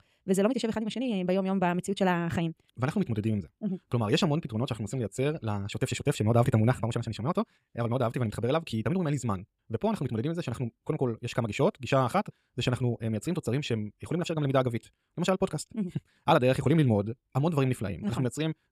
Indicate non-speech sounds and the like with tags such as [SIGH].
וזה לא מתיישב אחד עם השני ביום יום במציאות של החיים. ואנחנו מתמודדים עם זה. Mm-hmm. כלומר יש המון פתרונות שאנחנו מנסים לייצר לשוטף ששוטף שמאוד אהבתי את המונח פעם ראשונה שאני שומע אותו. אבל מאוד אהבתי ואני מתחבר אליו כי תמיד אומרים אין לי זמן. ופה אנחנו מתמודדים עם זה שאנחנו קודם כל יש כמה גישות גישה אחת זה שאנחנו מייצרים תוצרים שהם יכולים לאפשר גם למידה אגבית. למשל פודקאסט. [LAUGHS] על הדרך יכולים ללמוד המון דברים נפלאים. נכון. אנחנו מייצרים